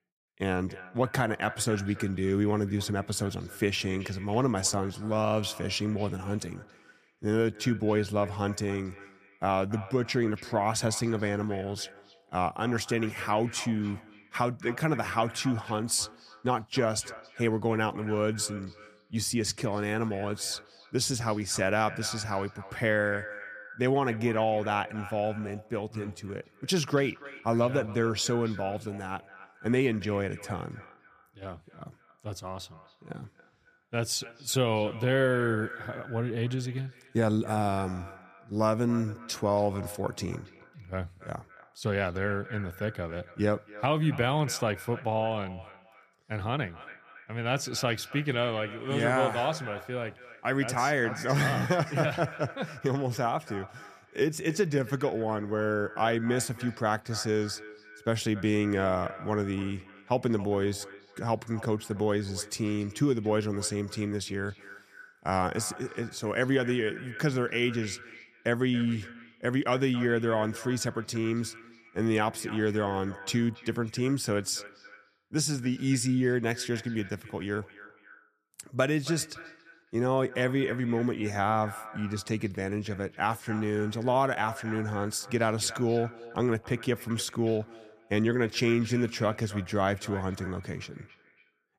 and what kind of episodes we can do? We want to do some episodes on fishing because one of my sons loves fishing more than hunting. And the other two boys love hunting, uh, the butchering, the processing of animals, uh, understanding how to how kind of the how to hunts. Not just hey, we're going out in the woods and you see us kill an animal. It's this is how we set up. This is how we prepare. They want to get all that involvement built mm-hmm. into it, which is great. I love yeah. that they're so involved in that and they enjoy it a ton yeah yeah that's awesome yeah that's so they're what it ages again yeah um, 11 12 and 14 Okay. yeah so yeah they're in the thick of it yep how have you balanced like football and and hunting i mean that's it's like speaking of like those yeah. are both awesome but i feel like i that's, retired that's no. tough. you almost have to it's it's a difficult one where i miss a few practices especially being uh, one of the helping the boys helping coach the boys' team two of the boys are on the same team this year uh, it's, it's, so every other year because of their ages, every every other year they're on three separate teams and the opposite year they're on two different teams so it's this is the easy year next year is going to be a difficult year but it's just you know every every moment you have you just take advantage of it afternoons a lot of afternoon hunts get out of school i'm going to pick you up from school and you're gonna change in the truck as we drive to a hunting location.